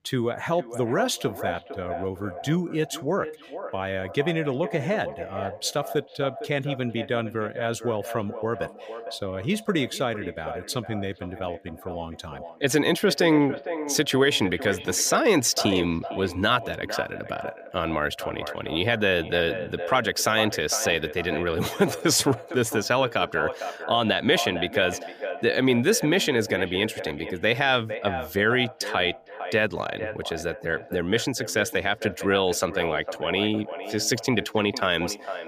to help the rest of that uh, rover do its work by uh, giving it a look ahead, uh, stuff that uh, can't even be done very, as well from orbit. So uh, he's pretty excited about it. something they've been developing for a long time. It's an interesting situation because the science team was not that excited about it on Mars 2020 and you had the the, the project scientists say that they didn't really want this this, this helicopter on that mission because the, I mean this mission is going to be interesting because they have a very tight deadline which is that their their mission success they have to drill something like 20 16 to 20 times